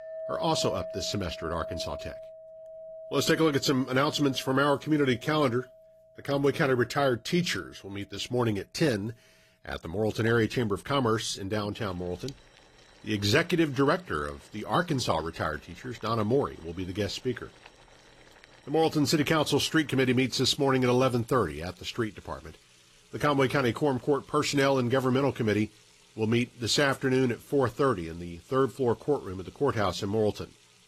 are also up this semester at Arkansas Tech. Well, let's take a look at some announcements from our community calendar. The Conway County Retired Teachers will meet this morning at 10 at the Morelton Area Chamber of Commerce in downtown Morelton. The executive director of the Arkansas Retired Teachers, Donna Morey, will be the guest speaker. The Moralton City Council Street Committee meets this morning at 11.30 at the Street Department. The Conway County Quorum Court Personnel and Governmental Committee will meet this afternoon at 4.30 in the third-floor courtroom at the courthouse in Moralton.